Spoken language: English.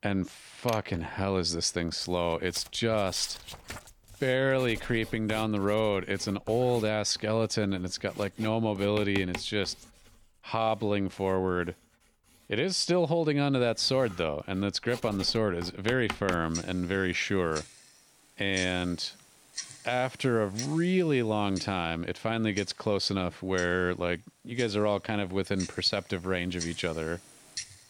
And fucking hell is this thing slow. It's just barely creeping down the road. It's an old ass skeleton, and it's got like no mobility, and it's just hobbling forward. It is still holding onto that sword, though, and its grip on the sword is very firm and very sure. And. After a really long time, it finally gets close enough where like you guys are all kind of within perceptive range of each other.